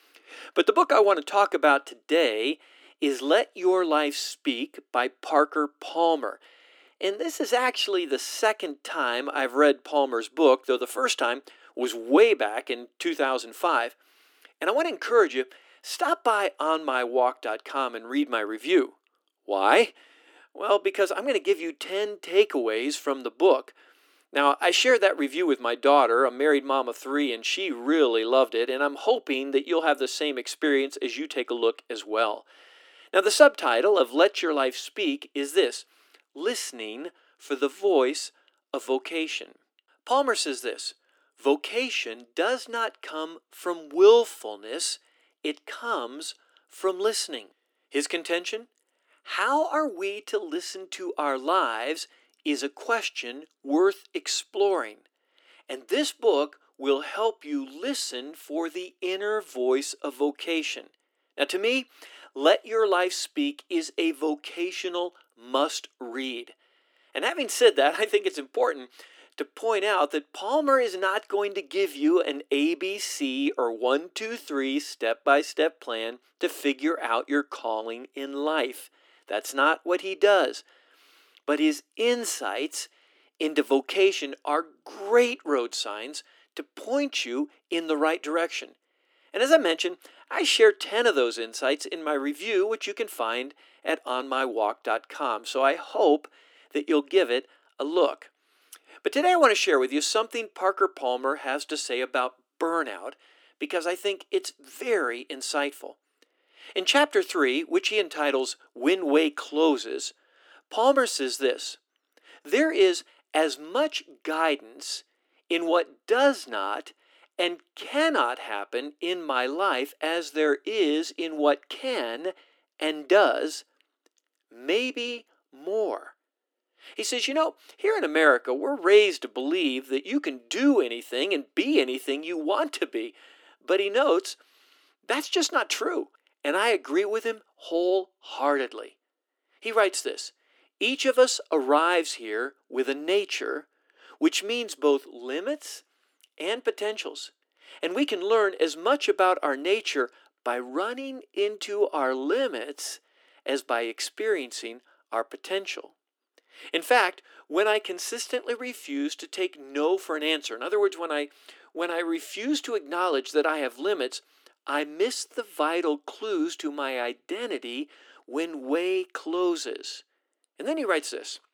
But the book I want to talk about today is Let Your Life Speak by Parker Palmer. And this is actually the second time I've read Palmer's book, though the first time was way back in 2005. And I want to encourage you stop by OnMyWalk.com and read my review. Why? Well, because I'm going to give you 10 takeaways from the book. Now, I shared that review with my daughter, a married mom of three, and she really loved it. And I'm hoping that you'll have the same experience as you take a look as well. Now, the subtitle of Let Your Life Speak is this Listening for the Voice of Vocation. Palmer says this Vocation does not come from willfulness, it comes from listening. His contention? How are we to listen to our lives is a question worth exploring. And this book will help you listen for the inner voice of vocation. Now, to me, Let Your Life Speak is a vocational must read. And having said that, I think it's important to point out that Palmer is not going to give you an ABC or one, two, three step by step plan to figure out your calling in life. That's not what he does. But his insights into vocation are great road signs to point you in the right direction. And as I mentioned, I share 10 of those insights in my review, which you can find at onmywalk.com. So I hope that you'll give it a look. But today I want to share with you something Parker Palmer has to say about burnout because I think it's very insightful. In chapter three, which he entitles When Way Closes, Palmer says this, there is as much guidance in what does not and cannot happen in my life as there is in what can and does, maybe more. He says, you know, here in America, we're raised to believe that you can do anything and be anything you want to be. But he notes, that's just not true. And I agree with him wholeheartedly. He writes this Each of us arrives here with a nature which means both limits and potentials, and we can learn as much about our nature by running into our limits as by experiencing our potential. In fact, when I consistently refuse to take no for an answer, in other words, when I, when I refuse to acknowledge that I have limits, I miss the vital clues to my identity when way closes. And then he writes this